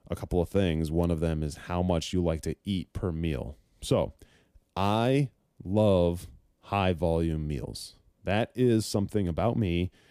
a couple of things one of them is how much you like to eat per meal so I love High volume meals. That is something about me